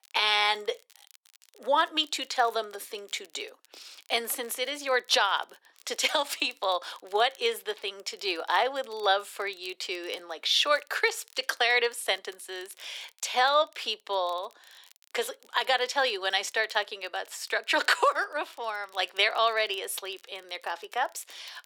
and want me to tell them the thing to do. And since it is your job, to tell people what is the thing to do, I would love for you to, in like short, crisp, declarative sentences, tell people. Because I got to tell you, when I start talking about structural court reform, like they're already asleep in their coffee cups.